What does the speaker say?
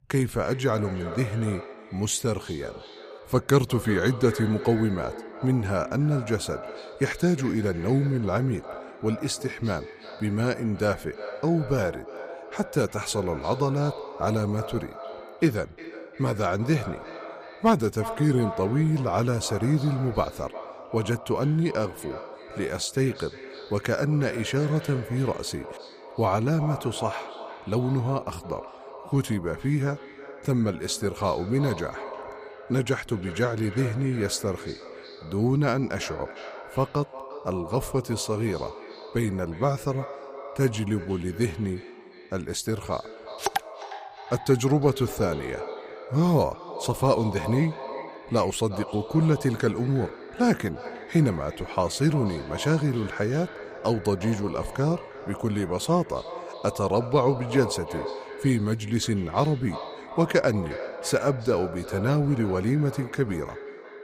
كيف أجعل من ذهني مسترخيا فكرت في عدة مقومات منها أن الجسد يحتاج إلى النوم العميق والاستحمام بماء دافئ أو بارد حتى تحصل العضلات على ما تريد إذا ماذا عن ذهني؟ بعد تفكير طويل على سرير المبعثر وجدت أني أغفو لأستيقظ وكأن إشارة في رأسي وعلامة صح لونها أخضر كتب فيها تم الاسترخاء بنجاح. نجحت بجعل ذهني يسترخي دون ان اشعر، فقط الغفوه الصغيره بين البعثره تجلب لذهني الاسترخاء. التجربه الثانيه. ها صفاء ذهني؟ لا اصدق كل تلك الامور، لكن حينما تحاصرني مشاغل الحياه او ضجيج الافكار، بكل بساطة أتربع بجلستي في مجلس عربي وكأني سأبدأ بتناول وليمة كبيرة